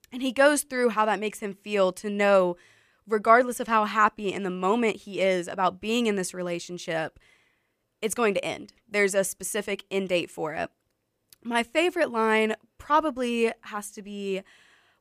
and he goes through how that makes him feel to know, regardless of how happy in the moment he is about being in this relationship, it's going to end. There's a specific end date for it. My favorite line. Probably has to be